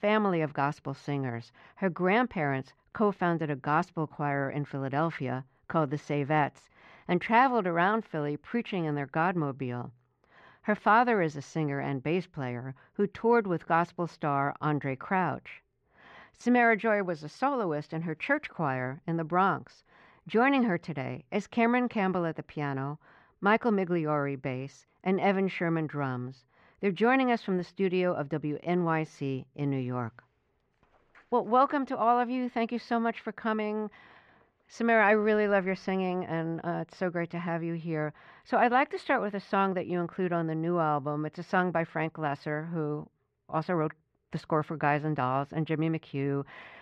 of gospel singers. Her grandparents co founded a gospel choir in Philadelphia called the Savettes and traveled around Philly preaching in their Godmobile. Her father is a singer and bass player who toured with gospel star Andre Crouch. Samara Joy was a soloist in her church choir in the Bronx. Joining her today is Cameron Campbell at the piano michael migliori bass and evan sherman drums they're joining us from the studio of wnyc in new york well welcome to all of you thank you so much for coming samira i really love your singing and uh, it's so great to have you here so i'd like to start with a song that you include on the new album it's a song by frank lesser who also wrote the score for guys and dolls and jimmy mchugh